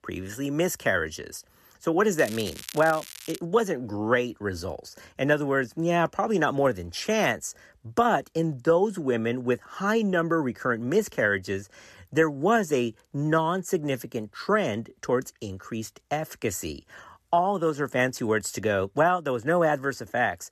previously miscarriages. So what does that mean? Well it wasn't great results. In other words, yeah, probably not more than chance, but in those women with high number recurrent miscarriages, there was a non significant trend towards increased efficacy. All those are fancy words to go, well, there was no adverse effects.